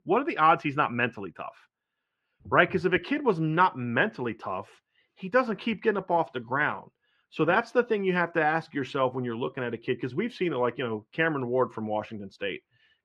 what are the odds he's not mentally tough? Right? Because if a kid was not mentally tough, he doesn't keep getting up off the ground. So that's the thing you have to ask yourself when you're looking at a kid because we've seen it like, you know, Cameron Ward from Washington State.